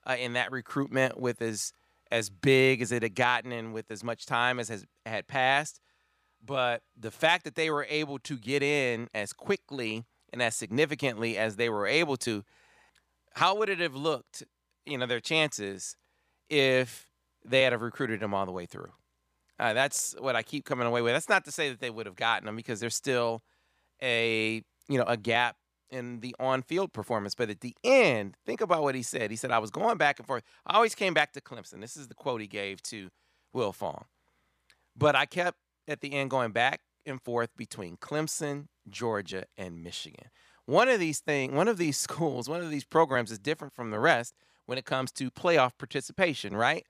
uh, in that recruitment with as as big as it had gotten and with as much time as has had passed. But the fact that they were able to get in as quickly and as significantly as they were able to, how would it have looked, you know, their chances if? They had have recruited him all the way through. Uh, that's what I keep coming away with. That's not to say that they would have gotten him because there's still a you know a gap in the on field performance. But at the end, think about what he said. He said, "I was going back and forth. I always came back to Clemson." This is the quote he gave to Will Fong. But I kept at the end going back and forth between Clemson, Georgia, and Michigan. One of these things, one of these schools, one of these programs is different from the rest when it comes to playoff participation, right?